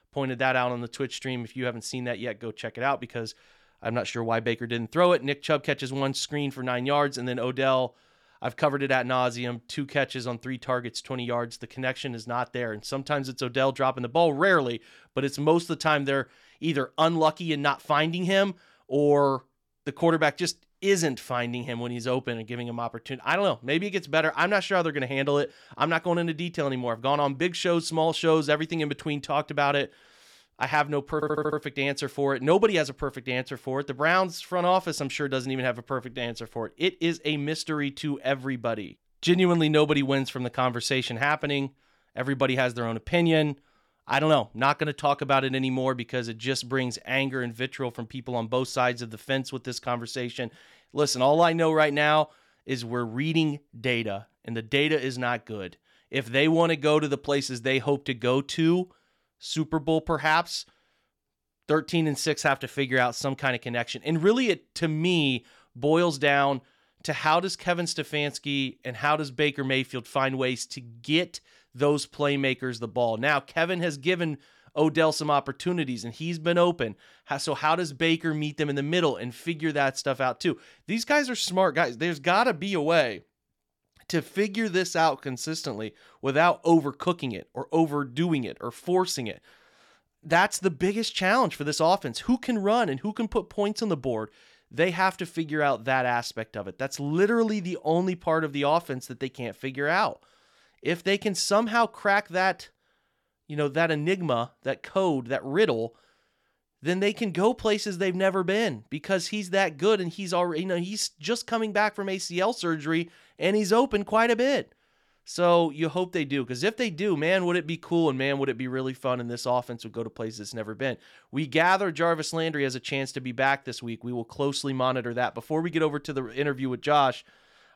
Pointed that out on the Twitch stream. If you haven't seen that yet, go check it out because I'm not sure why Baker didn't throw it. Nick Chubb catches one screen for nine yards, and then Odell, I've covered it at nauseum. Two catches on three targets, 20 yards. The connection is not there, and sometimes it's Odell dropping the ball. Rarely, but it's most of the time they're either unlucky and not finding him, or the quarterback just. Isn't finding him when he's open and giving him opportunity. I don't know. Maybe it gets better. I'm not sure how they're going to handle it. I'm not going into detail anymore. I've gone on big shows, small shows, everything in between talked about it. I have no perfect answer for it. Nobody has a perfect answer for it. The Browns' front office, I'm sure, doesn't even have a perfect answer for it. It is a mystery to everybody. Genuinely, nobody wins from the conversation happening. Everybody has their own opinion i don't know not going to talk about it anymore because it just brings anger and vitriol from people on both sides of the fence with this conversation listen all i know right now is we're reading data and the data is not good if they want to go to the places they hope to go to super bowl perhaps 13 and 6 have to figure out some kind of connection and really it to me boils down to how does Kevin Stefanski and how does Baker Mayfield find ways to get those playmakers the ball? Now, Kevin has given Odell some opportunities and he's been open. So, how does Baker meet them in the middle and figure that stuff out, too? These guys are smart guys. There's got to be a way to figure this out consistently without overcooking it or overdoing it or forcing it. That's the biggest challenge for this offense who can run and who can put points on the board? they have to figure out that aspect of it that's literally the only part of the offense that they can't figure out if they can somehow crack that you know that enigma that code that riddle then they can go places they've never been because he's that good and he's already you know he's just coming back from ACL surgery and he's open quite a bit so you hope they do because if they do man would it be cool and man would it be really fun and this offense would go to places it's never been we gather jarvis landry has a chance to be back this week we will closely monitor that before we get over to the interview with josh